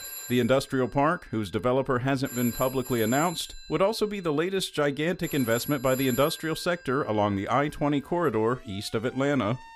The industrial park, whose developer hasn't been publicly announced, would also be the latest gigantic investment by the industrial sector along the I-20 corridor east of Atlanta,